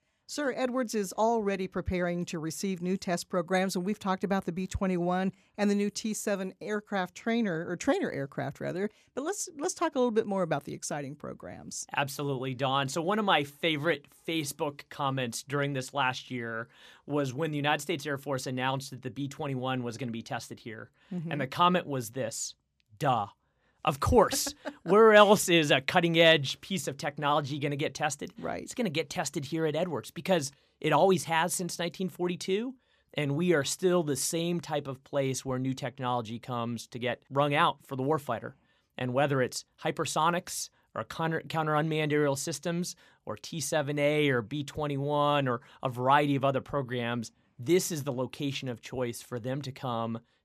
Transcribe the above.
Sir Edwards is already preparing to receive new test programs. And we've talked about the B 21 and the new T 7 aircraft trainer, or trainer aircraft rather. But let's, let's talk a little bit more about the exciting programs. Absolutely, Don. So, one of my favorite Facebook comments during this last year was when the United States Air Force announced that the B 21 was going to be tested here. Mm-hmm. And the comment was this duh of course where else is a cutting edge piece of technology going to get tested right it's going to get tested here at edwards because it always has since 1942 and we are still the same type of place where new technology comes to get rung out for the warfighter and whether it's hypersonics or counter- counter-unmanned aerial systems or t7a or b21 or a variety of other programs this is the location of choice for them to come